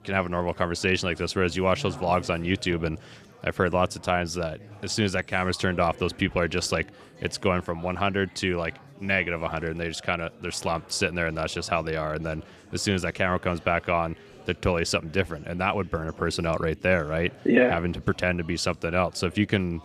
can have a normal conversation like this whereas you watch those vlogs on YouTube and I've heard lots of times that as soon as that camera's turned off those people are just like it's going from 100 to like negative 100 and they just kind of they're slumped sitting there and that's just how they are and then as soon as that camera comes back on they're totally something different, and that would burn a person out right there, right? Yeah. Having to pretend to be something else. So if you can